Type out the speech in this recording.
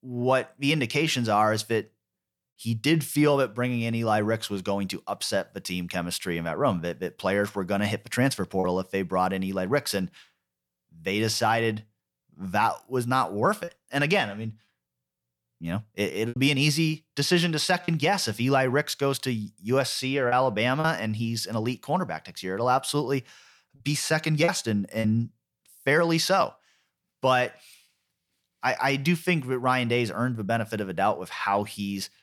what the indications are is that he did feel that bringing in eli ricks was going to upset the team chemistry in that room that, that players were going to hit the transfer portal if they brought in eli ricks and they decided that was not worth it. And again, I mean, you know, it, it'll be an easy decision to second guess if Eli Ricks goes to USC or Alabama and he's an elite cornerback next year. It'll absolutely be second guessed and, and fairly so. But I, I do think that Ryan Day's earned the benefit of a doubt with how he's